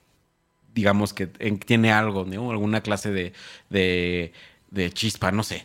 digamos que tiene algo no alguna clase de de, de chispa no sé